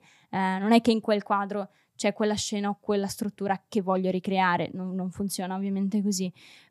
eh, non è che in quel quadro c'è quella scena o quella struttura che voglio ricreare, non, non funziona ovviamente così,